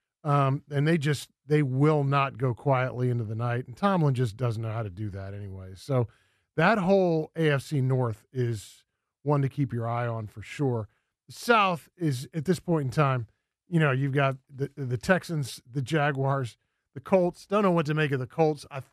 Um, and they just, they will not go quietly into the night. And Tomlin just doesn't know how to do that anyway. So that whole AFC North is one to keep your eye on for sure. South is at this point in time, you know, you've got the, the Texans, the Jaguars, the Colts. Don't know what to make of the Colts. I